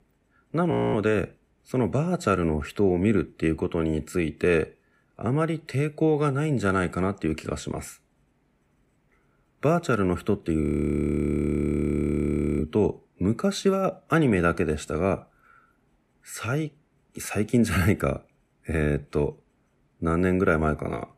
。なので、そのバーチャルの人を見るっていうことについて、あまり抵抗がないんじゃないかなっていう気がします。バーチャルの人っていうと、昔はアニメだけでしたが、最、最近じゃないか、えー、っと、何年ぐらい前かな